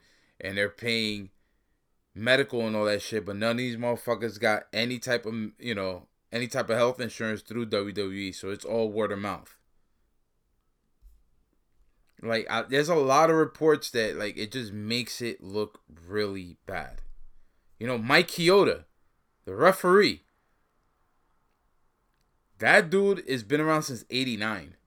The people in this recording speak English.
and they're paying medical and all that shit but none of these motherfuckers got any type of you know any type of health insurance through WWE so it's all word of mouth like I, there's a lot of reports that like it just makes it look really bad you know mike kiota the referee that dude has been around since